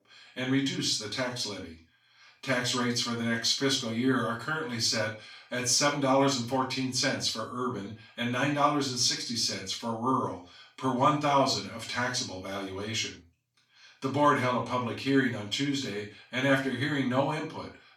and reduce the tax levy. Tax rates for the next fiscal year are currently set at $7.14 for urban and $9.60 for rural per 1000 of taxable valuation. The board held a public hearing on Tuesday and after hearing no input,